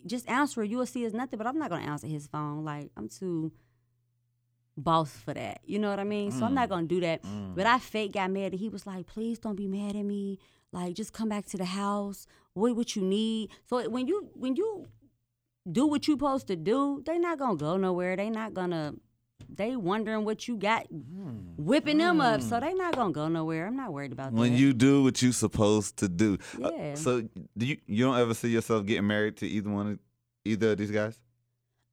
Just answer it. You'll see it's nothing." But I'm not gonna answer his phone. Like I'm too boss for that. You know what I mean? Mm. So I'm not gonna do that. Mm. But I fake got mad, and he was like, "Please don't be mad at me. Like just come back to the house." what you need so when you when you do what you supposed to do they're not going to go nowhere they're not going to they wondering what you got mm. whipping mm. them up so they're not going to go nowhere i'm not worried about when that when you do what you're supposed to do yeah. uh, so do you, you don't ever see yourself getting married to either one of either of these guys